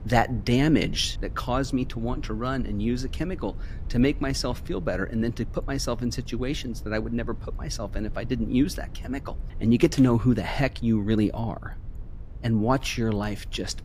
that damage that caused me to want to run and use a chemical to make myself feel better and then to put myself in situations that I would never put myself in if I didn't use that chemical. And you get to know who the heck you really are and watch your life just